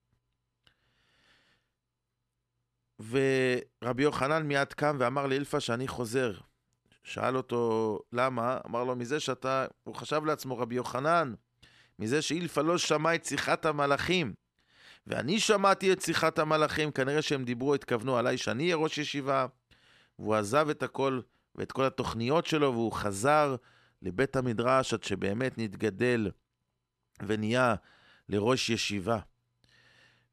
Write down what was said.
ורבי יוחנן מיד קם ואמר לאילפה שאני חוזר שאל אותו למה אמר לו מזה שאתה הוא חשב לעצמו רבי יוחנן מזה שאילפה לא שמע את שיחת המלאכים ואני שמעתי את שיחת המלאכים כנראה שהם דיברו התכוונו עליי שאני אהיה ראש ישיבה והוא עזב את הכל ואת כל התוכניות שלו, והוא חזר לבית המדרש עד שבאמת נתגדל ונהיה לראש ישיבה.